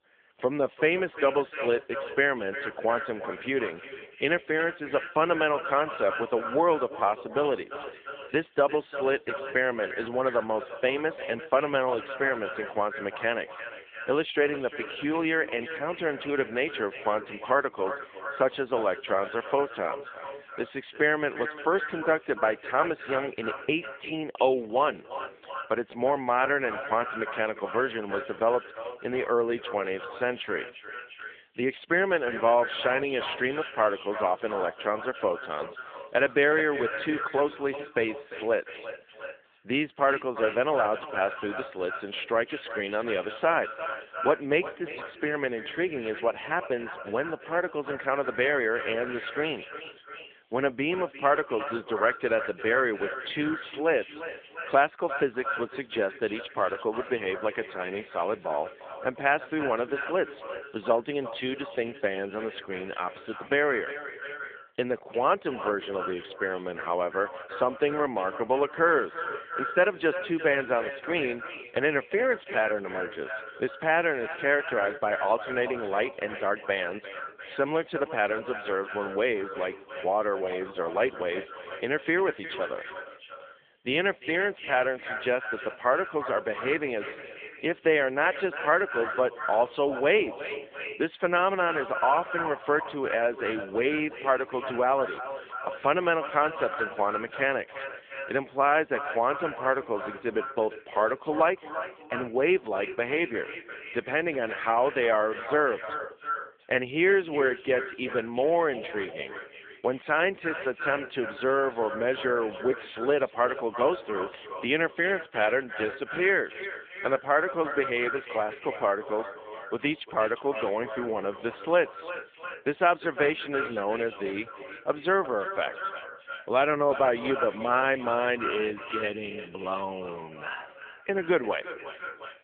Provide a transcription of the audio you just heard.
From the famous double slit experiment to quantum computing, interference is a fundamental concept with a world of possibilities. This double slit experiment is one of the most famous and fundamental experiments in quantum mechanics, illustrating the peculiar and counterintuitive nature of quantum particles such as electrons or photons. This experiment was first conducted by Thomas Young in 1801, but its more modern and quantum mechanical version was developed in the early 20th century. The experiment involves shining a stream of particles, often electrons or photons, at a barrier with two closely spaced slits. These particles are then allowed to pass through the slits and strike a screen on the other side. What makes this experiment intriguing is what happens when the particles encounter the barrier and the screen. When a beam of particles is directed at the barrier with two slits, Classical physics would suggest that each particle would behave like a tiny solid ball and pass through one of the slits, resulting in two distinct bands on the screen opposite the barrier. In the quantum version of the experiment, however, something remarkable occurs. Instead of just two bands on the screen, an interference pattern emerges. This pattern is characterized by alternating light and dark bands, similar to the patterns observed when waves, like water waves or light waves, interfere with each other. The interference pattern suggests that the particles are behaving as if they are not just particles but also waves. This phenomenon is often referred to as a wave particle duality, a fundamental concept in quantum mechanics. It implies that quantum particles exhibit both particle like and wave like behavior, depending on how they are observed. And here's where it gets even more intriguing. When scientists attempt to observe or measure which slit a particle goes through, the interference pattern disappears, and the particles behave as classical particles, with each particle going through one of the slits. This observation is known as the observer effect. Well, I don't know about you, but my mind is getting blown in a good way.